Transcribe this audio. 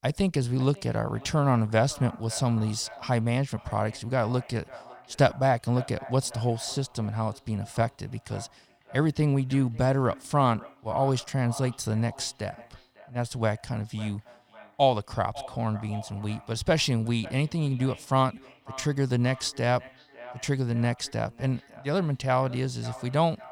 I think as we look at our return on investment with some of these high management products, we've got to look at step back and look at what's the whole system and how it's being affected because everything we do better up front will always translate to the next step. and that's the way I kind of view all the crops, corn, beans, and wheat, but especially in wheat, anything you can do up front to trigger the next step to trigger the next step. And the other mentality is is if we don't